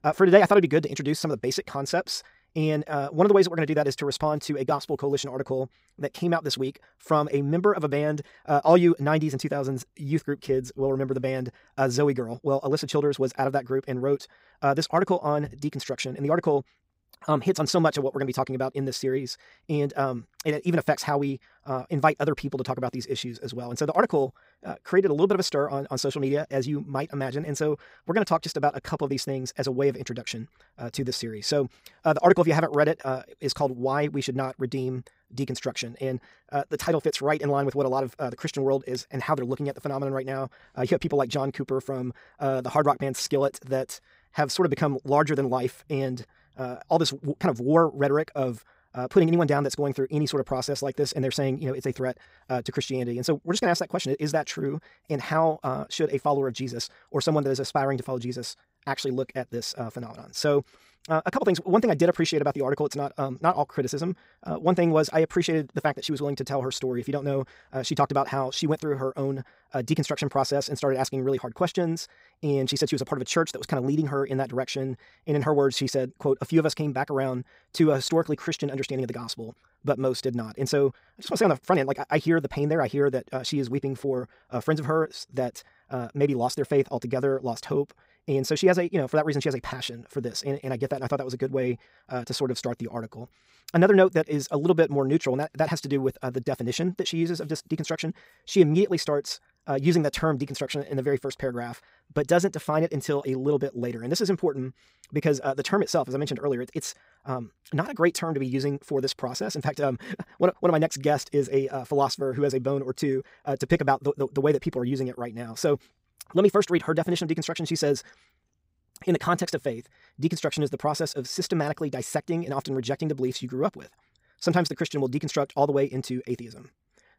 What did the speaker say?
uh, for today, I thought it'd be good to introduce some of the basic concepts. And uh, one of the ways that we're going to do that is to respond to a Gospel Coalition article that came out this week from a member of a band. uh, All you 90s and 2000s youth group kids will remember the band uh, Zoe Girl. Well, Alyssa Childers was out of that group and wrote uh, this article on deconstruction. And the article um, hits on so much of what we're going to be talking about in this series. And, And it even affects how we. Uh, invite other people to talk about these issues as well. And so the article uh, created a little bit of a stir on, on social media, as you might imagine. And so we're going to talk just about a couple of these things as a way of introduction uh, to this series. So uh, the article, if you haven't read it, uh, is called Why We Should Not Redeem Deconstruction. And uh, the title fits right in line with what a lot of uh, the Christian world is and how they're looking at the phenomenon right now. Uh, you have people like John Cooper from uh, the hard rock band Skillet that have sort of become larger than life, and uh, all this w- kind of war rhetoric of uh, putting anyone down that's going through any sort of process like this, and they're saying, you know, it's a threat uh, to Christianity. And so we're just going to ask that question: Is that true? And how uh, should a follower of Jesus or someone that is aspiring to follow Jesus? actually look at this uh, phenomenon so uh, a couple things one thing i did appreciate about the article it's not um, not all criticism uh, one thing was i appreciated the fact that she was willing to tell her story if you don't know uh, she talked about how she went through her own uh, deconstruction process and started asking really hard questions and she said she was a part of a church that was kind of leading her in that direction and in her words she said quote a few of us came back around to a historically Christian understanding of the gospel, but most did not. And so I just want to say on the front end, like I, I hear the pain there. I hear that uh, she is weeping for uh, friends of hers that uh, maybe lost their faith altogether, lost hope. And so she has a, you know, for that reason, she has a passion for this. And, and I get that. And I thought that was a good way uh, to sort of start the article. Another note that is a little bit more neutral, and that, that has to do with uh, the definition that she uses of dis- deconstruction. She immediately starts uh, using the term deconstruction in the very first paragraph, but doesn't define it until a little bit later. And this is important because uh, the term itself, as I mentioned earlier, it, it's um, not a great term to be using for this process. In fact, um, one of, one of my next guests is a uh, philosopher who has a bone or two. Uh, to pick about the, the the way that people are using it right now, so let me first read her definition of deconstruction. She says, in the context of faith, deconstruction is the process of systematically dissecting and often rejecting the beliefs you grew up with. Sometimes the Christian will deconstruct all the way into atheism.